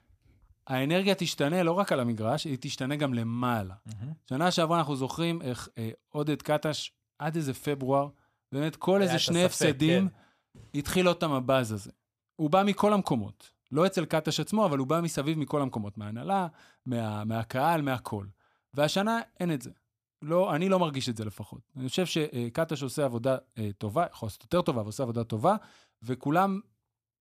האנרגיה תשתנה לא רק על המגרש, היא תשתנה גם למעלה. Mm-hmm. שנה שעברה אנחנו זוכרים איך אה, עודד קטש, עד איזה פברואר, באמת, כל איזה שני ספק, הפסדים, התחיל כן. אותם הבאז הזה. הוא בא מכל המקומות. לא אצל קטש עצמו, אבל הוא בא מסביב מכל המקומות, מההנהלה, מה, מהקהל, מהכל. והשנה אין את זה. לא, אני לא מרגיש את זה לפחות. אני חושב שקטש עושה עבודה טובה, יכול לעשות יותר טובה, אבל הוא עושה עבודה טובה, וכולם